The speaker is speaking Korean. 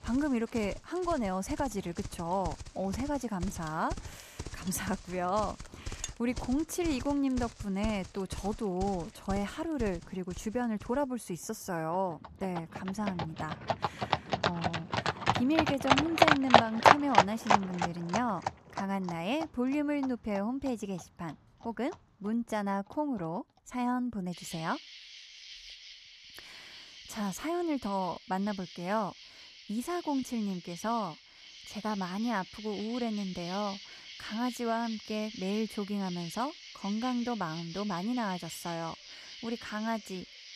방금 이렇게 한 거네요. 세 가지를, 그쵸? 어, 세 가지 감사. 감사하고요. 우리 0720님 덕분에 또 저도 저의 하루를 그리고 주변을 돌아볼 수 있었어요. 네, 감사합니다. 어, 비밀계정 혼자 있는 방 참여 원하시는 분들은요. 강한나의 볼륨을 높여 홈페이지 게시판 혹은 문자나 콩으로 사연 보내주세요. 자, 사연을 더 만나볼게요. 2407님께서 제가 많이 아프고 우울했는데요. 강아지와 함께 매일 조깅하면서 건강도 마음도 많이 나아졌어요. 우리 강아지,